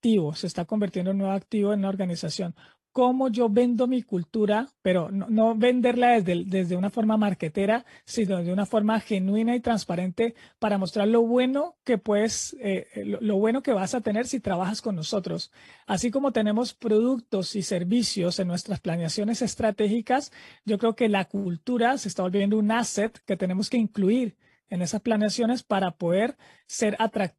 se está convirtiendo en un nuevo activo en la organización. Cómo yo vendo mi cultura, pero no, no venderla desde desde una forma marketera, sino de una forma genuina y transparente para mostrar lo bueno que pues eh, lo, lo bueno que vas a tener si trabajas con nosotros. Así como tenemos productos y servicios en nuestras planeaciones estratégicas, yo creo que la cultura se está volviendo un asset que tenemos que incluir en esas planeaciones para poder ser